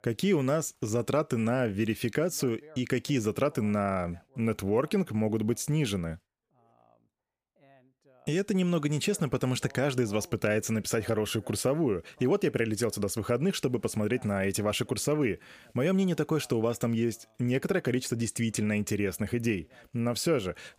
какие у нас затраты на верификацию и какие затраты на нетворкинг могут быть снижены? И это немного нечестно, потому что каждый из вас пытается написать хорошую курсовую. И вот я прилетел сюда с выходных, чтобы посмотреть на эти ваши курсовые. Мое мнение такое, что у вас там есть некоторое количество действительно интересных идей. Но все же,